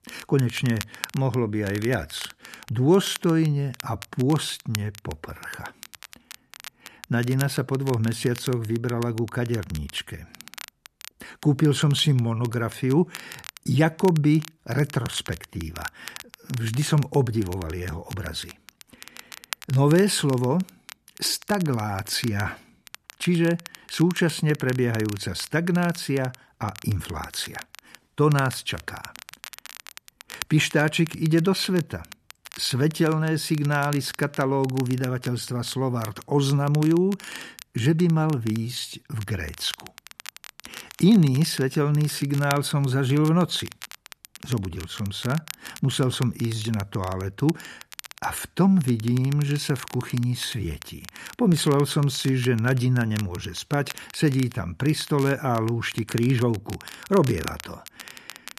Konečne mohlo by aj viac. Dôstojne a pôstne poprcha. Nadina sa po dvoch mesiacoch vybrala ku kaderníčke. Kúpil som si monografiu, akoby retrospektíva. Vždy som obdivoval jeho obrazy. Nové slovo staglácia, čiže súčasne prebiehajúca stagnácia a inflácia. To nás čaká. Pištáčik ide do sveta. Svetelné signály z katalógu vydavateľstva Slovart oznamujú, že by mal výjsť v Grécku. Iný svetelný signál som zažil v noci. Zobudil som sa, musel som ísť na toaletu a v tom vidím, že sa v kuchyni svieti. Pomyslel som si, že Nadina nemôže spať, sedí tam pri stole a lúšti krížovku. Robieva to.